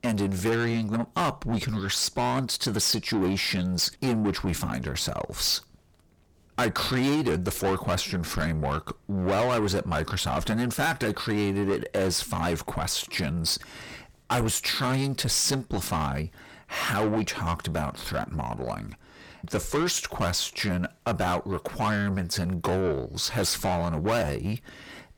And in varying them up, we can respond to the situations in which we find ourselves. I created the four question framework while I was at Microsoft. And in fact, I created it as five questions. I was trying to simplify how we talked about threat modeling. The first question about requirements and goals has fallen away.